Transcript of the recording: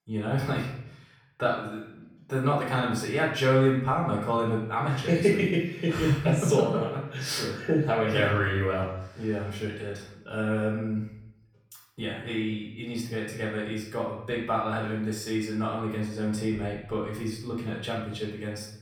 you know like that they're not the kind of he had and palmer call him an amateur this week i saw that so that went down Doing really well yeah i'm sure it did um yeah, he, he needs to get it together. He's got a big battle ahead of him this season, not only against his own teammate, but if he's looking at a championship against